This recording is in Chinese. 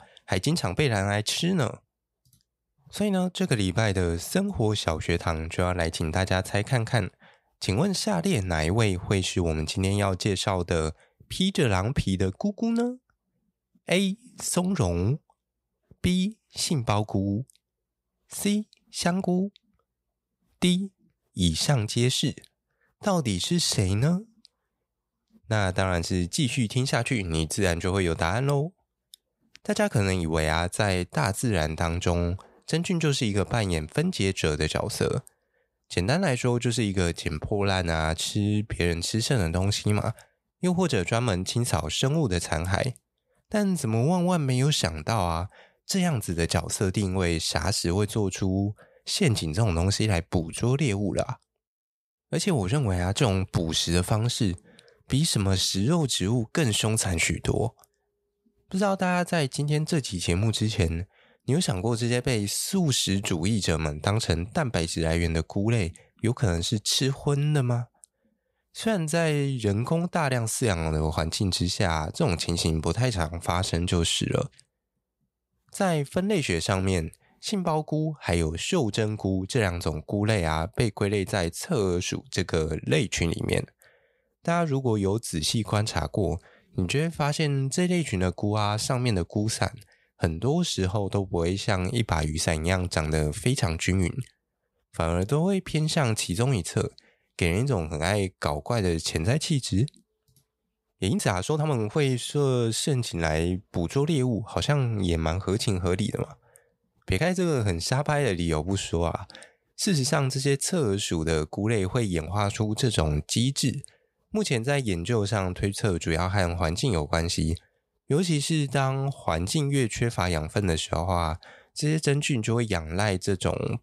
，还经常被人来吃呢。所以呢，这个礼拜的生活小学堂就要来请大家猜看看，请问下列哪一位会是我们今天要介绍的披着狼皮的姑姑呢？A 松茸，B 杏鲍菇，C 香菇，D 以上皆是。到底是谁呢？那当然是继续听下去，你自然就会有答案喽。大家可能以为啊，在大自然当中。真菌就是一个扮演分解者的角色，简单来说就是一个捡破烂啊，吃别人吃剩的东西嘛，又或者专门清扫生物的残骸。但怎么万万没有想到啊，这样子的角色定位，啥时会做出陷阱这种东西来捕捉猎物啦、啊？而且我认为啊，这种捕食的方式比什么食肉植物更凶残许多。不知道大家在今天这期节目之前。你有想过这些被素食主义者们当成蛋白质来源的菇类，有可能是吃荤的吗？虽然在人工大量饲养的环境之下，这种情形不太常发生，就是了。在分类学上面，杏鲍菇还有秀珍菇这两种菇类啊，被归类在侧耳属这个类群里面。大家如果有仔细观察过，你就会发现这类群的菇啊，上面的菇伞。很多时候都不会像一把雨伞一样长得非常均匀，反而都会偏向其中一侧，给人一种很爱搞怪的潜在气质。也因此啊，说他们会设陷阱来捕捉猎物，好像也蛮合情合理的嘛。撇开这个很瞎掰的理由不说啊，事实上，这些侧耳鼠的菇类会演化出这种机制，目前在研究上推测，主要和环境有关系。尤其是当环境越缺乏养分的时候啊，这些真菌就会仰赖这种